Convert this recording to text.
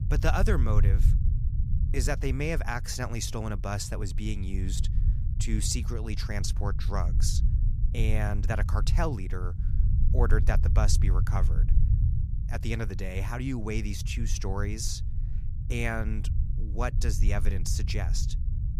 But the other motive is that they may have accidentally stolen a bus that was being used. To secretly transport drugs, and that a cartel leader ordered that the bus be recovered. At the end of the day, how do you weigh these two stories, and what does the evidence suggest?